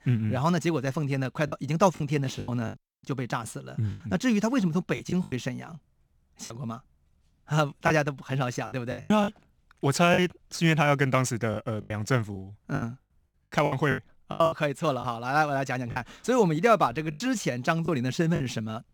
、嗯嗯嗯。然后呢，结果在奉天呢，快到已经到奉天的时候呢，就被炸死了。嗯嗯、那至于他为什么从北京回沈阳，想过吗、啊？大家都很少想，对不对？因為他我猜是因为他要跟当时的呃北洋政府嗯开完会。嗯哦，可以错了哈，来来，我来讲讲看。所以我们一定要把这个之前张作霖的身份是什